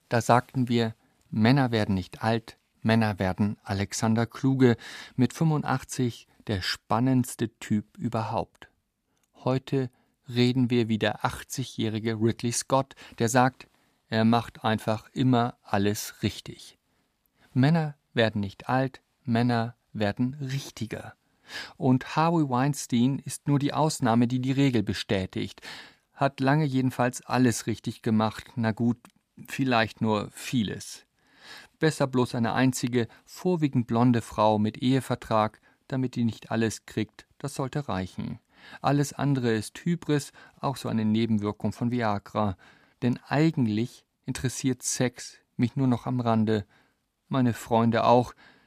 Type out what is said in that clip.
da sagten wir männer werden nicht alt männer werden alexander kluge mit 85 der spannendste typ überhaupt heute Reden wir wie der 80-jährige Ridley Scott, der sagt: Er macht einfach immer alles richtig. Männer werden nicht alt, Männer werden richtiger. Und Harvey Weinstein ist nur die Ausnahme, die die Regel bestätigt. Hat lange jedenfalls alles richtig gemacht, na gut, vielleicht nur vieles. Besser bloß eine einzige, vorwiegend blonde Frau mit Ehevertrag, damit die nicht alles kriegt, das sollte reichen. Alles andere ist Hybris, auch so eine Nebenwirkung von Viagra. Denn eigentlich interessiert Sex mich nur noch am Rande. Meine Freunde auch.